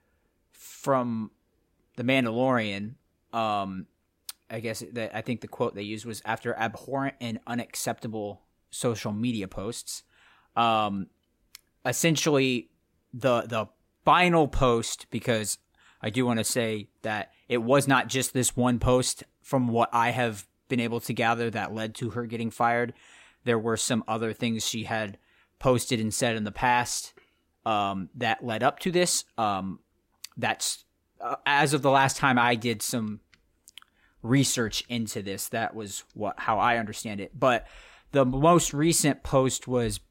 from The Mandalorian um i guess that i think the quote they used was after abhorrent and unacceptable social media posts um essentially the the final post because i do want to say that it was not just this one post from what i have been able to gather that led to her getting fired there were some other things she had posted and said in the past um that led up to this um that's as of the last time I did some research into this, that was what how I understand it. But the most recent post was